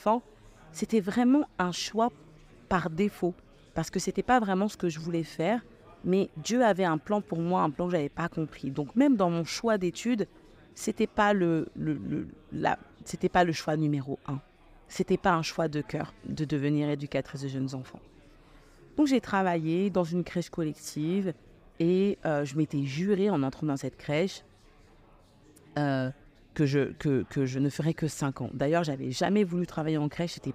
C'était vraiment un choix par défaut parce que c'était pas vraiment ce que je voulais faire, mais Dieu avait un plan pour moi, un plan que je n'avais pas compris. Donc même dans mon choix d'études, c'était pas le, le, le la, c'était pas le choix numéro un. Ce pas un choix de cœur de devenir éducatrice de jeunes enfants. Donc j'ai travaillé dans une crèche collective et euh, je m'étais juré en entrant dans cette crèche euh, que, je, que, que je ne ferais que cinq ans. D'ailleurs, j'avais jamais voulu travailler en crèche, ce